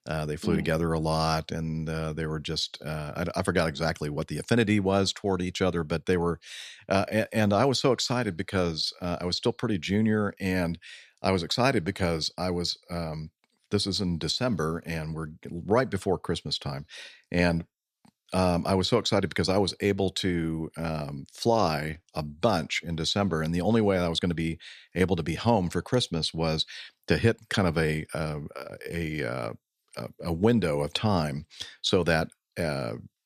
they flew mm-hmm. together a lot and uh, they were just, uh, I, I forgot exactly what the affinity was toward each other, but they were. Uh, a- and I was so excited because uh, I was still pretty junior. And I was excited because I was, um, this is in December and we're right before Christmas time. And um, I was so excited because I was able to um, fly a bunch in December, and the only way I was going to be able to be home for Christmas was to hit kind of a uh, a uh, a window of time so that uh,